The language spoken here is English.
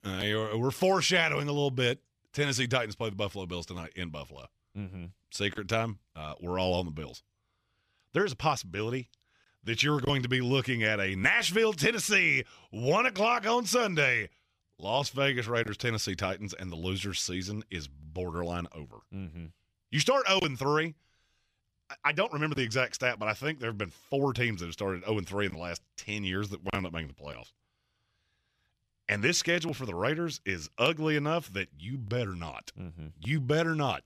uh, you're, we're foreshadowing a little bit. Tennessee Titans play the Buffalo Bills tonight in Buffalo, mm-hmm. Secret time. Uh, we're all on the Bills. There is a possibility. That you're going to be looking at a Nashville, Tennessee, one o'clock on Sunday, Las Vegas Raiders, Tennessee Titans, and the loser's season is borderline over. Mm-hmm. You start 0 3. I don't remember the exact stat, but I think there have been four teams that have started 0 3 in the last 10 years that wound up making the playoffs. And this schedule for the Raiders is ugly enough that you better not. Mm-hmm. You better not.